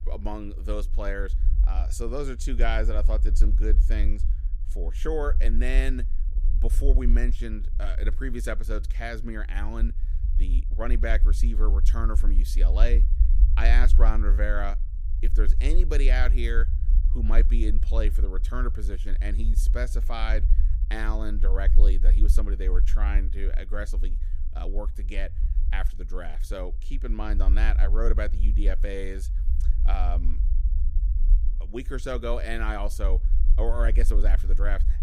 among those players. Uh, so, those are two guys that I thought did some good things for sure. And then, before we mentioned uh, in a previous episode, Casimir Allen, the running back receiver returner from UCLA, I asked Ron Rivera if there's anybody out here who might be in play for the returner position. And he specified Allen directly that he was somebody they were trying to aggressively uh, work to get after the draft. So, keep in mind on that. I wrote about the UDFAs. Um, a week or so ago, and I also, or, or I guess it was after the draft,